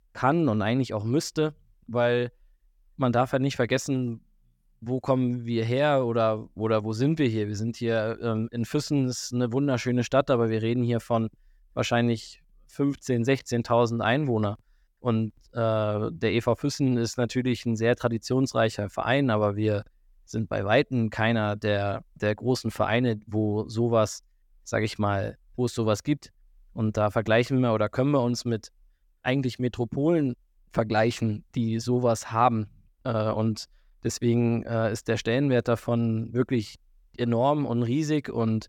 kann und eigentlich auch müsste, weil man darf ja halt nicht vergessen, wo kommen wir her oder, oder wo sind wir hier? Wir sind hier ähm, in Füssen, ist eine wunderschöne Stadt, aber wir reden hier von wahrscheinlich 15.000, 16.000 Einwohner und äh, der e.V. Füssen ist natürlich ein sehr traditionsreicher Verein, aber wir sind bei Weitem keiner der, der großen Vereine, wo sowas, sag ich mal, wo es sowas gibt. Und da vergleichen wir oder können wir uns mit eigentlich Metropolen vergleichen, die sowas haben. Und deswegen ist der Stellenwert davon wirklich enorm und riesig. Und